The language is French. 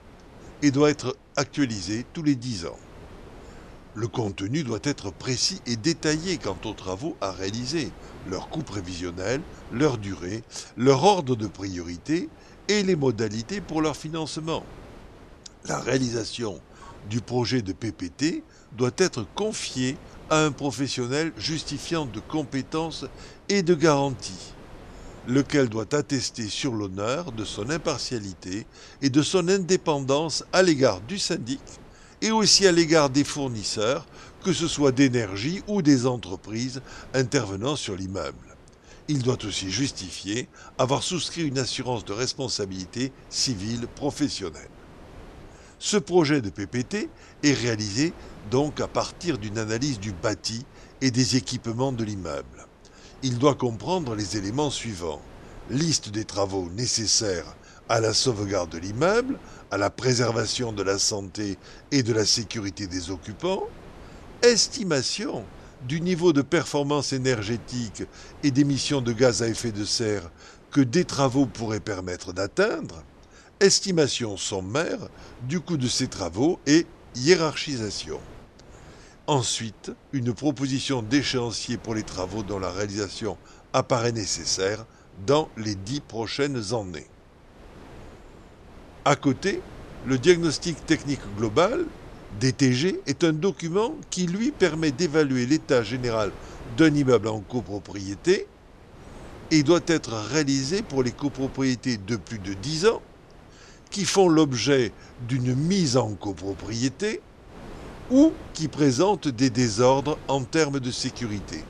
et doit être actualisé tous les 10 ans. Le contenu doit être précis et détaillé quant aux travaux à réaliser, leurs coûts prévisionnels, leur durée, leur ordre de priorité et les modalités pour leur financement. La réalisation du projet de PPT doit être confiée à un professionnel justifiant de compétences et de garanties, lequel doit attester sur l'honneur de son impartialité et de son indépendance à l'égard du syndic et aussi à l'égard des fournisseurs, que ce soit d'énergie ou des entreprises intervenant sur l'immeuble. Il doit aussi justifier avoir souscrit une assurance de responsabilité civile professionnelle. Ce projet de PPT est réalisé donc à partir d'une analyse du bâti et des équipements de l'immeuble. Il doit comprendre les éléments suivants. Liste des travaux nécessaires à la sauvegarde de l'immeuble, à la préservation de la santé et de la sécurité des occupants. Estimation du niveau de performance énergétique et d'émissions de gaz à effet de serre que des travaux pourraient permettre d'atteindre. Estimation sommaire du coût de ces travaux et hiérarchisation. Ensuite, une proposition d'échéancier pour les travaux dont la réalisation apparaît nécessaire dans les dix prochaines années. À côté, le diagnostic technique global, DTG, est un document qui lui permet d'évaluer l'état général d'un immeuble en copropriété et doit être réalisé pour les copropriétés de plus de dix ans qui font l'objet d'une mise en copropriété ou qui présente des désordres en termes de sécurité.